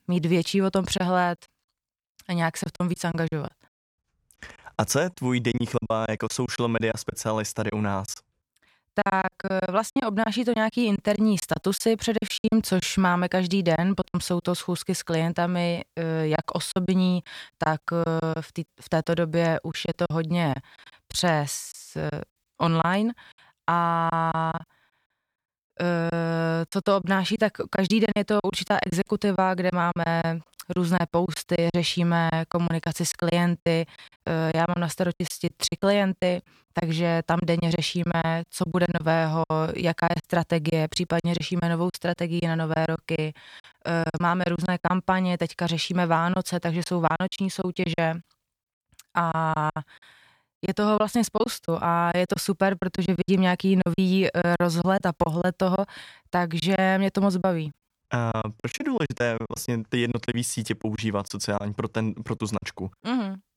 mít větší o tom přehled a nějak se v tom víc angažovat. A co je tvůj denní chleba jako social media specialist tady u nás? Tak vlastně obnáší to nějaký interní statusy, především, což máme každý den. Potom jsou to schůzky s klientami, jak osobní, tak v této době už je to hodně přes online. A co to obnáší, tak každý den je to určitá exekutiva, kde máme různé posty, řešíme komunikaci s klienty. Já mám na starosti tři klienty. Takže tam denně řešíme, co bude nového, jaká je strategie, případně řešíme novou strategii na nové roky. Máme různé kampaně, teďka řešíme Vánoce, takže jsou vánoční soutěže a je toho vlastně spoustu. A je to super, protože vidím nějaký nový rozhled a pohled toho, takže mě to moc baví. Uh, proč je důležité vlastně ty jednotlivé sítě používat sociálně pro, pro tu značku?